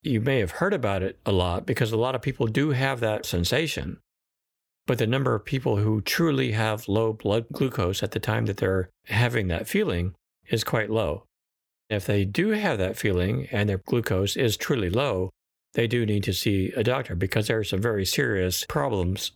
You may have heard about it a lot because a lot of people do have that sensation. But the number of people who truly have low blood glucose at the time that they're having that feeling is quite low. If they do have that feeling and their glucose is truly low, they do need to see a doctor because there are some very serious problems